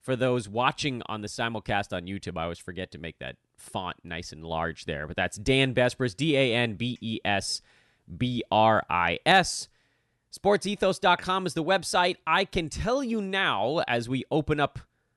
for those watching on the simulcast on YouTube, I always forget to make that font nice and large there. But that's Dan Bespris, D A N B E S B R I S. SportsEthos.com is the website. I can tell you now as we open up.